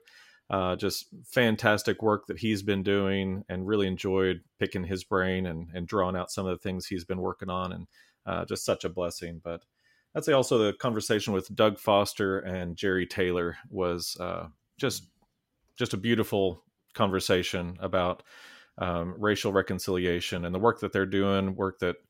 Uh, just fantastic work that he's been doing, and really enjoyed picking his brain and, and drawing out some of the things he's been working on, and uh, just such a blessing. But I'd say also the conversation with Doug Foster and Jerry Taylor was uh, just just a beautiful conversation about um, racial reconciliation and the work that they're doing, work that